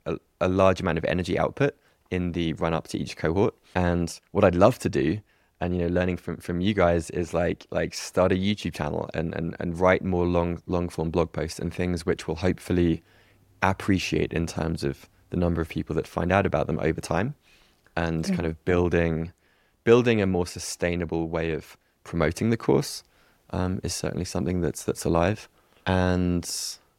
a, a large amount of energy output in the run up to each cohort and what i'd love to do and you know learning from from you guys is like like start a youtube channel and and, and write more long long form blog posts and things which will hopefully appreciate in terms of the number of people that find out about them over time and mm-hmm. kind of building Building a more sustainable way of promoting the course um, is certainly something that's that's alive, and